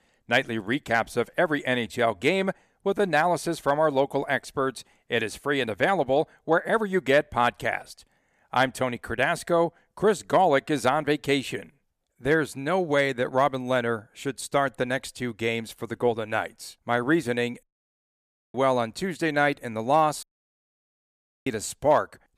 Nightly recaps of every NHL game with analysis from our local experts. It is free and available wherever you get podcasts. I'm Tony Cardasco. Chris Gallick is on vacation. There's no way that Robin Leonard should start the next two games for the Golden Knights. My reasoning well on Tuesday night in the loss, need a spark.